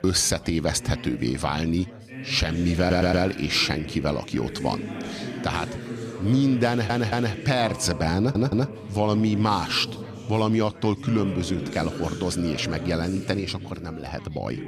összetéveszthetővé válni semmivel és senkivel, aki ott van. Tehát minden percben valami mást, valami attól különbözőt kell hordozni és megjeleníteni, és akkor nem lehet baj.